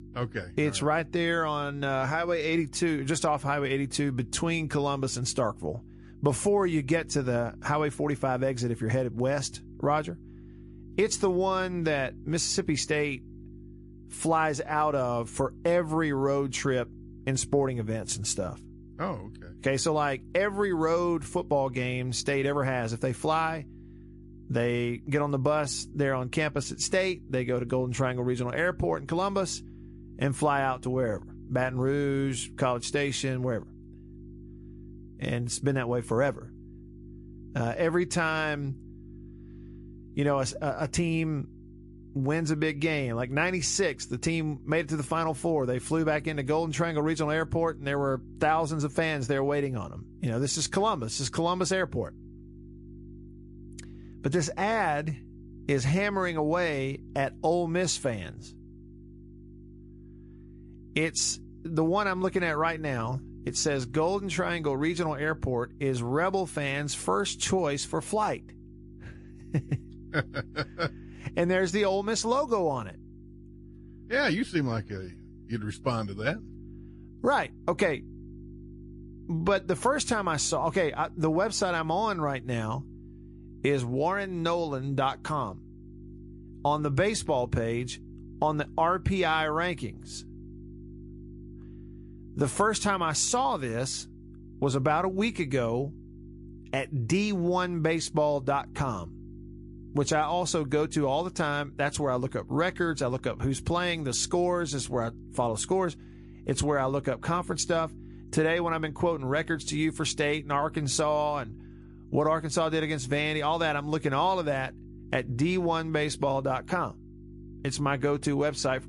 Okay. It's right. right there on uh, Highway 82, just off Highway 82, between Columbus and Starkville, before you get to the Highway 45 exit. If you're headed west, Roger. It's the one that Mississippi State flies out of for every road trip and sporting events and stuff oh okay okay so like every road football game state ever has if they fly they get on the bus they're on campus at state they go to golden triangle regional airport in columbus and fly out to wherever baton rouge college station wherever and it's been that way forever uh, every time you know a, a team Wins a big game. Like 96, the team made it to the Final Four. They flew back into Golden Triangle Regional Airport and there were thousands of fans there waiting on them. You know, this is Columbus. This is Columbus Airport. But this ad is hammering away at Ole Miss fans. It's the one I'm looking at right now. It says Golden Triangle Regional Airport is Rebel fans' first choice for flight. And there's the Ole Miss logo on it. Yeah, you seem like a you'd respond to that. Right. Okay. But the first time I saw, okay, I, the website I'm on right now is warrennolan.com on the baseball page on the RPI rankings. The first time I saw this was about a week ago at d1baseball.com which i also go to all the time that's where i look up records i look up who's playing the scores is where i follow scores it's where i look up conference stuff today when i've been quoting records to you for state and arkansas and what arkansas did against vanity all that i'm looking all of that at d1baseball.com it's my go-to website